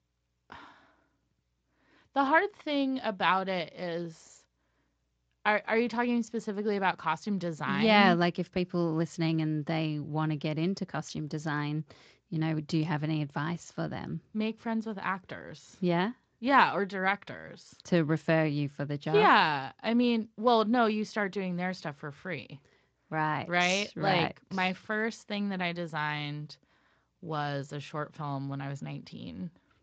the hard thing about it is are are you talking specifically about costume design? yeah, like if people are listening and they want to get into costume design, you know, do you have any advice for them? Make friends with actors, yeah yeah or directors to refer you for the job yeah i mean well no you start doing their stuff for free right right, right. like my first thing that i designed was a short film when i was 19